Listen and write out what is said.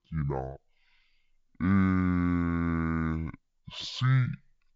E sì,